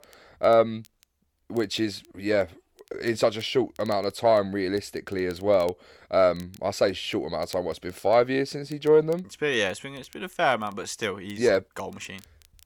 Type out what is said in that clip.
which is, yeah, in such a short amount of time, realistically, as well. Um, I say short amount of time, what, has been five years since he joined them? It's been, yeah, it's been, it's been a fair amount, but still, he's yeah. a goal machine.